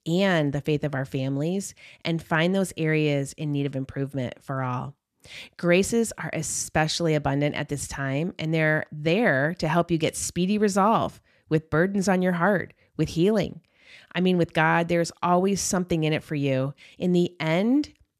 and the faith of our families and find those areas in need of improvement for all. Graces are especially abundant at this time, and they're there to help you get speedy resolve. With burdens on your heart, with healing. I mean, with God, there's always something in it for you. In the end,